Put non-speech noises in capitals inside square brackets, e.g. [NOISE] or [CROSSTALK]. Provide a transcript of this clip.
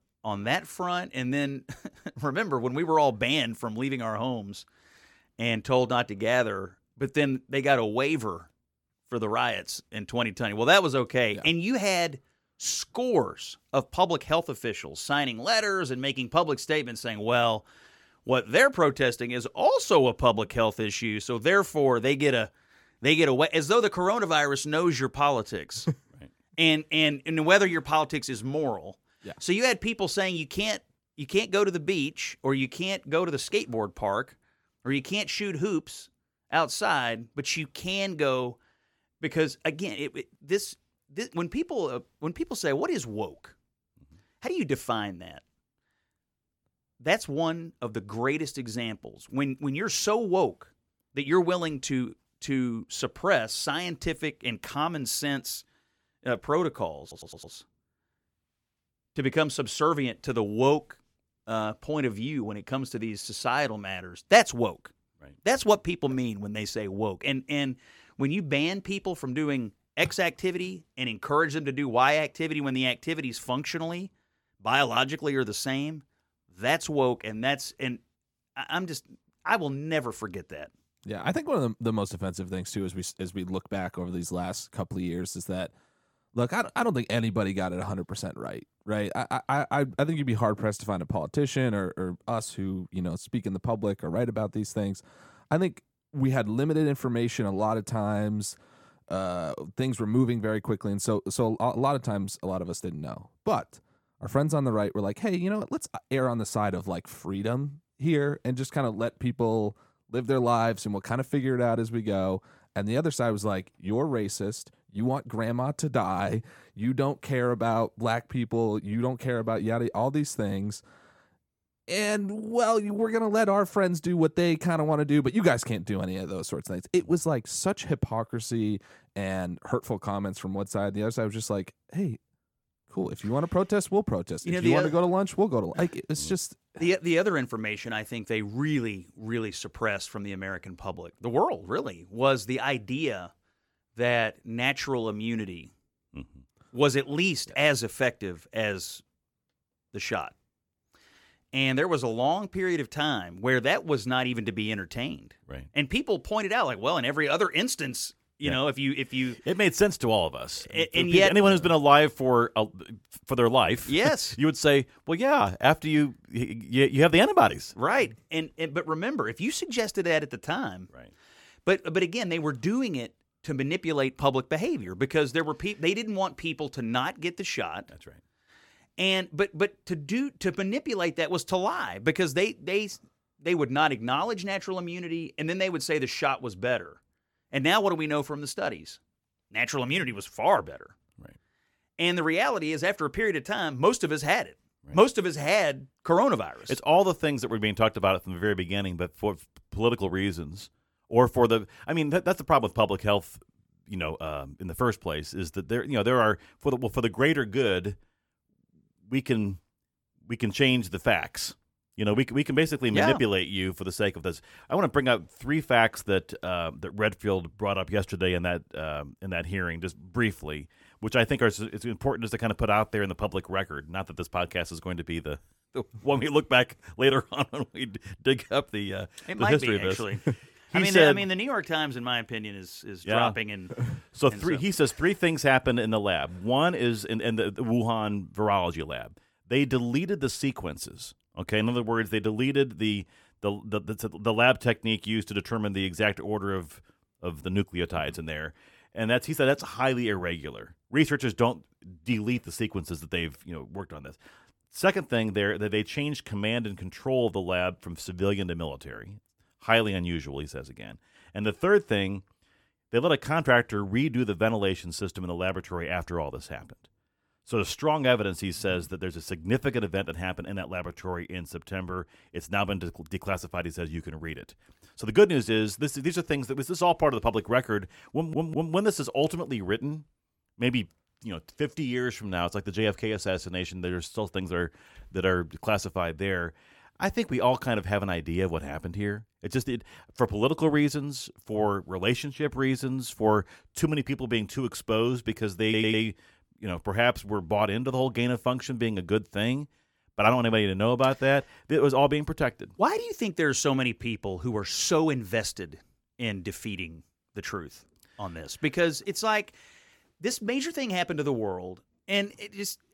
on that front and then [LAUGHS] remember when we were all banned from leaving our homes and told not to gather but then they got a waiver for the riots in 2020. well that was okay yeah. and you had scores of public health officials signing letters and making public statements saying well what they're protesting is also a public health issue so therefore they get a they get away as though the coronavirus knows your politics. [LAUGHS] And, and and whether your politics is moral. Yeah. So you had people saying you can't you can't go to the beach or you can't go to the skateboard park or you can't shoot hoops outside, but you can go because again, it, it this this when people uh, when people say what is woke? How do you define that? That's one of the greatest examples. When when you're so woke that you're willing to to suppress scientific and common sense uh, protocols to become subservient to the woke uh, point of view when it comes to these societal matters. That's woke. Right. That's what people mean when they say woke. And and when you ban people from doing X activity and encourage them to do Y activity when the activities functionally, biologically are the same, that's woke. And that's and I'm just I will never forget that. Yeah, I think one of the the most offensive things too, as we as we look back over these last couple of years, is that. Look, I don't think anybody got it 100 percent right, right? I, I, I think you'd be hard pressed to find a politician or, or us who you know speak in the public or write about these things. I think we had limited information a lot of times. Uh, things were moving very quickly, and so so a lot of times, a lot of us didn't know. But our friends on the right were like, hey, you know, let's err on the side of like freedom here and just kind of let people. Live their lives, and we'll kind of figure it out as we go. And the other side was like, "You're racist. You want Grandma to die. You don't care about black people. You don't care about yada all these things." And well, you, we're gonna let our friends do what they kind of want to do, but you guys can't do any of those sorts of things. It was like such hypocrisy and hurtful comments from one side. The other side was just like, "Hey." If you want to protest, we'll protest. If you, know, you want uh, to go to lunch, we'll go to lunch. It's just the, the other information I think they really, really suppressed from the American public, the world really, was the idea that natural immunity mm-hmm. was at least yeah. as effective as the shot. And there was a long period of time where that was not even to be entertained. Right. And people pointed out, like, well, in every other instance, you yeah. know, if you if you it made sense to all of us. I mean, and repeat, yet, anyone who's been alive for uh, for their life, yes, [LAUGHS] you would say, well, yeah. After you, you, you have the antibodies, right? And, and but remember, if you suggested that at the time, right? But but again, they were doing it to manipulate public behavior because there were people they didn't want people to not get the shot. That's right. And but but to do to manipulate that was to lie because they, they, they would not acknowledge natural immunity, and then they would say the shot was better and now what do we know from the studies natural immunity was far better right. and the reality is after a period of time most of us had it right. most of us had coronavirus it's all the things that were being talked about from the very beginning but for political reasons or for the i mean that, that's the problem with public health you know um, in the first place is that there, you know, there are for the, well, for the greater good we can we can change the facts you know, we, we can basically manipulate yeah. you for the sake of this. I want to bring up three facts that uh, that Redfield brought up yesterday in that uh, in that hearing, just briefly, which I think are as important as to kind of put out there in the public record. Not that this podcast is going to be the, the one we look back later on when we d- dig up the uh, it the might history. Be, of this. Actually, he I mean, said, I mean, the New York Times, in my opinion, is is yeah. dropping in. [LAUGHS] so and, and three, so. he says, three things happened in the lab. Mm-hmm. One is in, in the, the Wuhan virology lab. They deleted the sequences. Okay. In other words, they deleted the, the, the, the lab technique used to determine the exact order of, of the nucleotides in there. And that's, he said that's highly irregular. Researchers don't delete the sequences that they've you know, worked on this. Second thing, there, they changed command and control of the lab from civilian to military. Highly unusual, he says again. And the third thing, they let a contractor redo the ventilation system in the laboratory after all this happened so the strong evidence he says that there's a significant event that happened in that laboratory in september it's now been de- declassified he says you can read it so the good news is this, these are things that was this is all part of the public record when, when this is ultimately written maybe you know 50 years from now it's like the jfk assassination there's still things that are, that are classified there i think we all kind of have an idea of what happened here it's just, it just for political reasons for relationship reasons for too many people being too exposed because they you know, perhaps we're bought into the whole gain of function being a good thing, but I don't want anybody to know about that. It was all being protected. Why do you think there are so many people who are so invested in defeating the truth on this? Because it's like this major thing happened to the world and it just